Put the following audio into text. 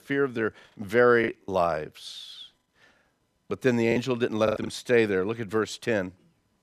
fear of their very lives. But then the angel didn't let them stay there. Look at verse 10.